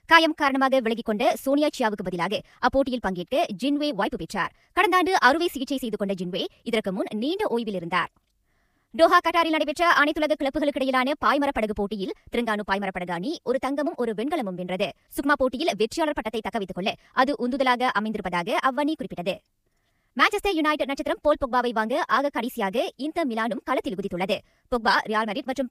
காயம் காரணமாக விலகிக்கொண்ட சோனியா சியாவுக்கு பதிலாக அப்போட்டியில் பங்கேற்க ஜின்வே வாய்ப்பு பெற்றார் கடந்த ஆண்டு அறுவை சிகிச்சை செய்து கொண்ட ஜின்வே இதற்கு முன் நீண்ட ஓய்வில் இருந்தார் டோஹா கட்டாரில் நடைபெற்ற அனைத்துலக கிளப்புகளுக்கிடையிலான படகு போட்டியில் திருங்கானு படகு அணி ஒரு தங்கமும் ஒரு வெண்கலமும் வென்றது சுக்மா போட்டியில் வெற்றியாளர் பட்டத்தை தக்கவைத்துக் கொள்ள அது உந்துதலாக அமைந்திருப்பதாக அவ்வணி குறிப்பிட்டது மான்செஸ்டர் யுனைடெட் நட்சத்திரம் போல் பொக்பாவை வாங்க ஆக கடைசியாக இந்த மிலானும் களத்தில் குதித்துள்ளது பொக்பா ரியால்மெரிட் மற்றும்